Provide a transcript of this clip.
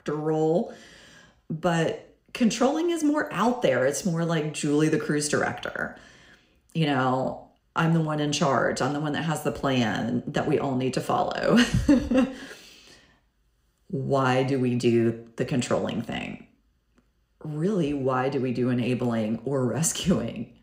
role. But controlling is more out there. It's more like Julie, the cruise director. You know, I'm the one in charge, I'm the one that has the plan that we all need to follow. Why do we do the controlling thing? Really, why do we do enabling or rescuing?